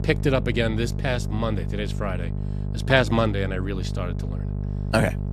picked it up again this past Monday. Today's Friday. It's past Monday and I really started to learn it. Okay.